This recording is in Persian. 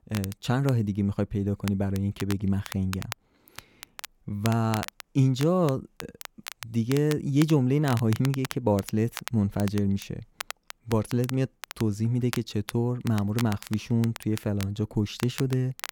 چند راه دیگه میخوای پیدا کنی برای اینکه بگی من خنگم و اینجا دیگه یه جمله نهایی میگه که بارتلت منفجر میشه بارتلت میاد توضیح میده که چطور مامور مخفیشون توی فلانجا کشته شده